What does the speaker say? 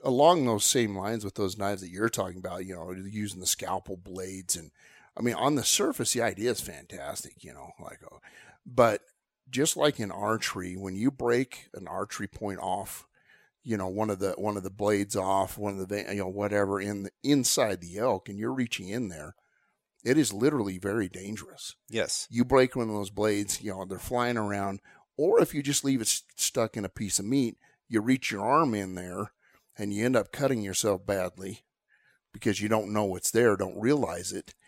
along those same lines with those knives that you're talking about, you know, using the scalpel blades, and I mean, on the surface, the idea is fantastic, you know, like, a, but. Just like in archery, when you break an archery point off, you know one of the one of the blades off, one of the you know whatever in the, inside the elk, and you're reaching in there, it is literally very dangerous. Yes, you break one of those blades, you know they're flying around, or if you just leave it st- stuck in a piece of meat, you reach your arm in there, and you end up cutting yourself badly, because you don't know what's there, don't realize it.